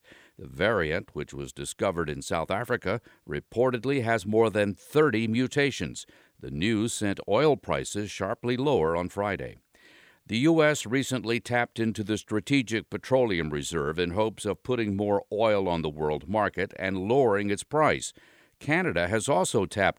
The variant, which was discovered in South Africa, reportedly has more than 30 mutations. The news sent oil prices sharply lower on Friday. The U.S. recently tapped into the Strategic Petroleum Reserve in hopes of putting more oil on the world market and lowering its price. Canada has also